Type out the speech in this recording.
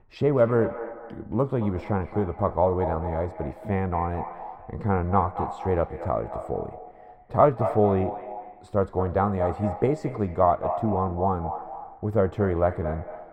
Shea Weber looked like he was trying to clear the puck all the way down the ice, but he fanned on it and kind of knocked it straight up to Tyler Toffoli. Tyler Toffoli starts going down the ice. He's basically got a two-on-one with Arturi Leckonen,